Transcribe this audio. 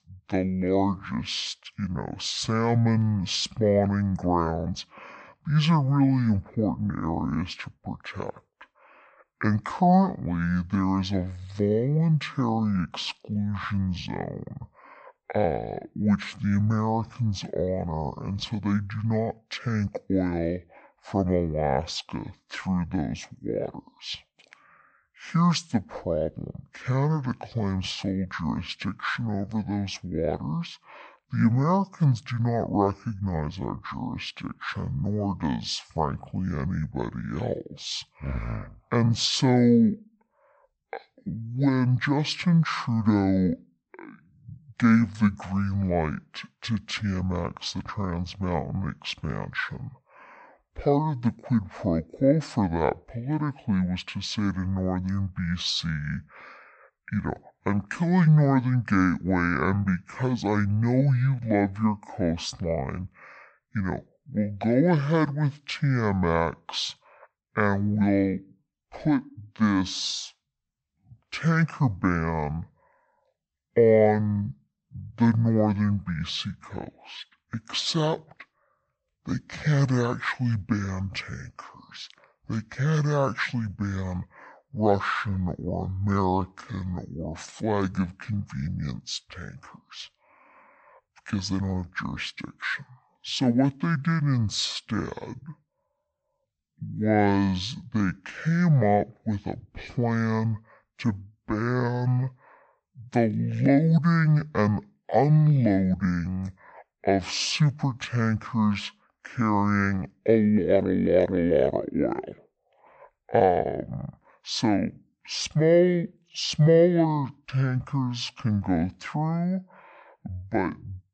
the largest, you know, salmon spawning grounds. These are really important areas to protect. And currently, there is a voluntary exclusion zone, uh, which the Americans honor, and so they do not tank oil from Alaska through those waters. Here's the problem. Canada claims sole jurisdiction over those waters. The Americans do not recognize our jurisdiction, nor does, frankly, anybody else. Mm -hmm. And so when Justin Trudeau gave the green light to TMX, the Trans Mountain expansion, part of the quid pro quo for that politically was to say to Northern BC, you know, I'm killing Northern Gateway. And because I know you love your coastline, you know, we'll go ahead with TMX and we'll put this tanker ban on the Northern BC coast, except. They can't actually ban tankers. They can't actually ban Russian or American or flag of convenience tankers because they don't have jurisdiction. So what they did instead was they came up with a plan to ban the loading and unloading of super tankers carrying a lot, a lot, a lot of oil. Um, so small smaller tankers can go through, but